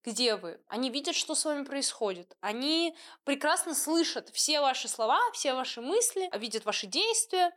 где вы, они видят, что с вами происходит, они прекрасно слышат все ваши слова, все ваши мысли, видят ваши действия.